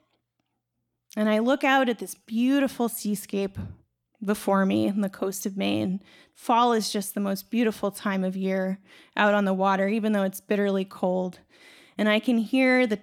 and I look out at this beautiful seascape before me on the coast of Maine. Fall is just the most beautiful time of year out on the water, even though it's bitterly cold. And I can hear the